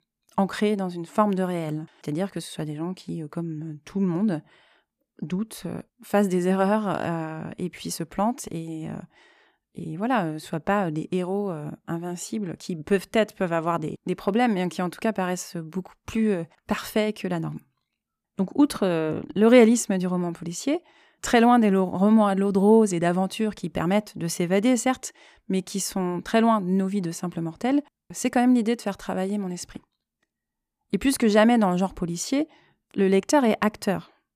ancrés dans une forme de réel, c'est-à-dire que ce soit des gens qui, comme tout le monde, doutent, euh, fassent des erreurs, euh, et puis se plantent et euh... Et voilà, euh, soient pas des héros euh, invincibles qui peuvent être peuvent avoir des, des problèmes, mais qui en tout cas paraissent beaucoup plus euh, parfaits que la norme. Donc outre euh, le réalisme du roman policier, très loin des lo- romans à l'eau de rose et d'aventures qui permettent de s'évader certes, mais qui sont très loin de nos vies de simples mortels, c'est quand même l'idée de faire travailler mon esprit. Et plus que jamais dans le genre policier, le lecteur est acteur,